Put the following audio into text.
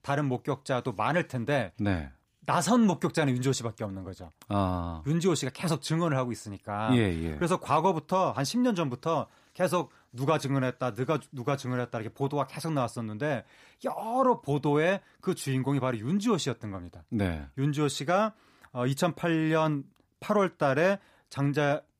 다른 목격자도 많을 텐데 네. 나선 목격자는 윤지호 씨밖에 없는 거죠. 아. 윤지호 씨가 계속 증언을 하고 있으니까. 예, 예. 그래서 과거부터 한 10년 전부터 계속 누가 증언했다, 누가 누가 증언했다 이렇게 보도가 계속 나왔었는데 여러 보도에 그 주인공이 바로 윤지호 씨였던 겁니다. 네. 윤지호 씨가 2008년 8월달에